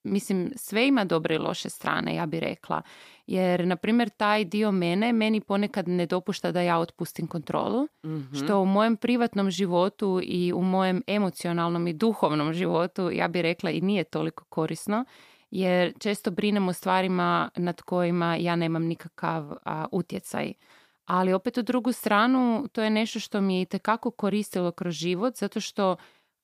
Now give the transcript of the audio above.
mislim, sve ima dobre i loše strane, ja bi rekla. Jer, na primjer, taj dio mene meni ponekad ne dopušta da ja otpustim kontrolu, mm-hmm. što u mojem privatnom životu i u mojem emocionalnom i duhovnom životu, ja bi rekla, i nije toliko korisno. Jer često brinem o stvarima nad kojima ja nemam nikakav a, utjecaj. Ali opet u drugu stranu, to je nešto što mi je tekako koristilo kroz život zato što